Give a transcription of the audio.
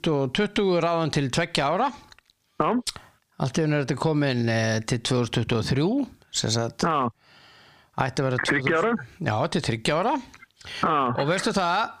ráðan til tvekkja ára Já Allt í ungar er þetta komin til 2023 Sess að já. Ætti að vera Tryggja ára Já, til tryggja ára Og veistu það